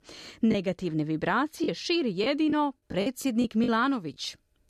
Negativne vibracije širi jedino predsjednik Milanović.